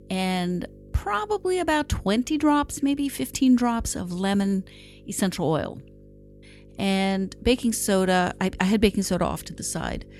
and probably about 20 drops, maybe 15 drops of lemon essential oil and baking soda. I, I had baking soda off to the side.